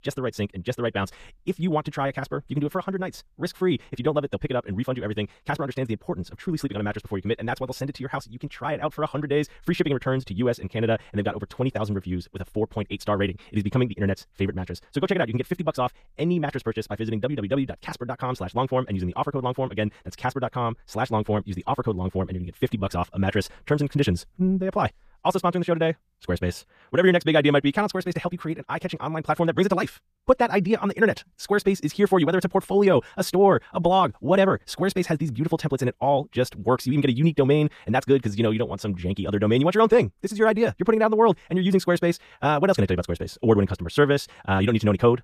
just the right sink and just the right bounce. If you want to try a Casper, you can do it for 100 nights. Risk-free. If you don't love it, they'll pick it up and refund you everything. Casper understands the importance of truly sleeping on a mattress before you commit, and that's why they'll send it to your house. You can try it out for a hundred days. free shipping and returns to u s and Canada, and they've got over twenty thousand reviews with a four point eight star rating. It is becoming the internet's favorite mattress. So go check it out. You can get fifty bucks off any mattress purchase by visiting www.casper.com slash longform and using the offer code longform again that's casper.com slash longform use the offer code long form, and you're going to get 50 bucks off a mattress terms and conditions they apply also sponsoring the show today. squarespace whatever your next big idea might be count on squarespace to help you create an eye-catching online platform that brings it to life put that idea on the internet. Squarespace is here for you whether it's a portfolio, a store, a blog, whatever. Squarespace has these beautiful templates and it all just works. You even get a unique domain and that's good cuz you know you don't want some janky other domain. You want your own thing. This is your idea. You're putting it out in the world and you're using Squarespace. Uh, what else can I tell you about Squarespace? Award winning customer service. Uh, you don't need to know any code,